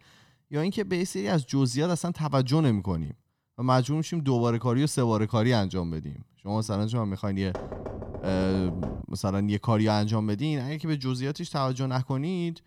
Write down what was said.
یا اینکه به یه ای سری از جزئیات اصلا توجه نمیکنیم و مجبور میشیم دوباره کاری و سهباره کاری انجام بدیم شما مثلا شما میخواین یه مثلا یه کاری رو انجام بدین اگر که به جزئیاتش توجه نکنید